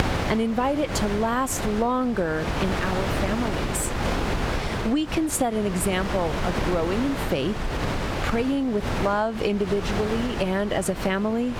and invite it to last longer in our families. We can set an example of growing in faith, praying with love individually and as a family,